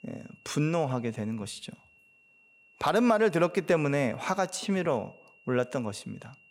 분노하게 되는 것이죠. 바른 말을 들었기 때문에 화가 치밀어 올랐던 것입니다.